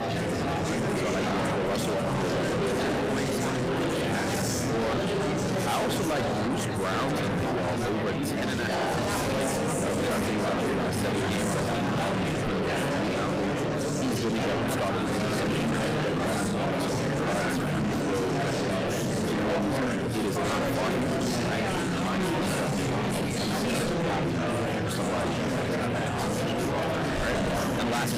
Um, so I like D'Angelo Russell under 11 and a half points at minus 154. I also like Bruce Brown tonight, y'all, over 10 and a half points. He's done this six out of the last seven games, like I mentioned, be, you know, with his rebounding. He's gonna get start a minute. So for him to get 11 points on cuts, free throws, even th- threes, it is not far fetched, right? And minus 178 is excellent value for somebody who does that. Regardless. All right. And last